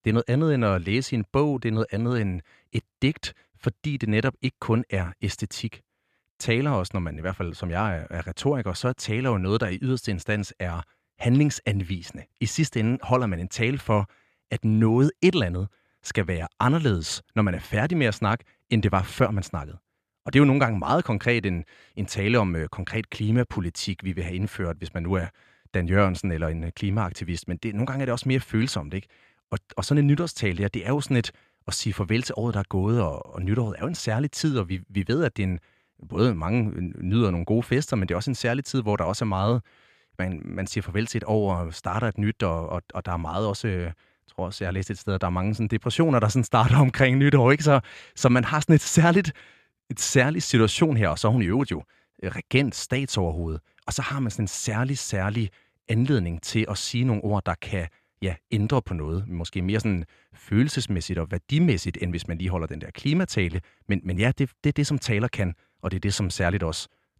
Det er noget andet end at læse en bog, det er noget andet end et digt, fordi det netop ikke kun er æstetik. Taler også, når man i hvert fald, som jeg er retoriker, så er taler jo noget, der i yderste instans er handlingsanvisende. I sidste ende holder man en tale for, at noget et eller andet skal være anderledes, når man er færdig med at snakke end det var før man snakkede. Og det er jo nogle gange meget konkret en, en tale om øh, konkret klimapolitik, vi vil have indført, hvis man nu er Dan Jørgensen eller en klimaaktivist, men det, nogle gange er det også mere følsomt. Ikke? Og, og sådan en nytårstal, ja, det er jo sådan et at sige farvel til året, der er gået, og, og nytåret er jo en særlig tid, og vi, vi ved, at det er en, både mange nyder nogle gode fester, men det er også en særlig tid, hvor der også er meget, man, man siger farvel til et år og starter et nyt, og, og, og der er meget også. Øh, så også, jeg har læst et sted, at der er mange sådan depressioner, der sådan starter omkring nytår. Ikke? Så, så, man har sådan et særligt, et særligt situation her, og så er hun i øvrigt jo regent, statsoverhoved. Og så har man sådan en særlig, særlig anledning til at sige nogle ord, der kan ja, ændre på noget. Måske mere sådan følelsesmæssigt og værdimæssigt, end hvis man lige holder den der klimatale. Men, men ja, det, det er det, som taler kan, og det er det, som særligt også